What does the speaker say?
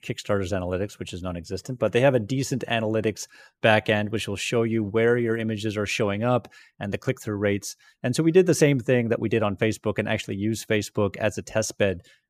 Kickstarter's analytics, which is non-existent, but they have a decent analytics backend, which will show you where your images are showing up and the click-through rates. And so we did the same thing that we did on Facebook and actually use Facebook as a test bed